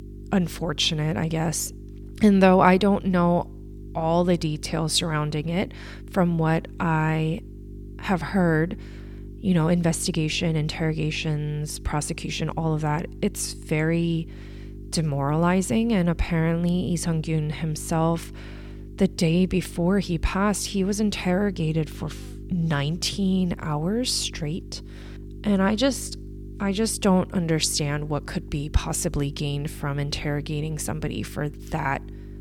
unfortunate i guess and though i don't know all the details surrounding it from what i have heard you know investigation interrogations prosecution all of that it's very demoralizing and apparently isungyun himself the day before he passed he was interrogated for 19 hours straight and i just I just don't understand what could be possibly gained from interrogating somebody for that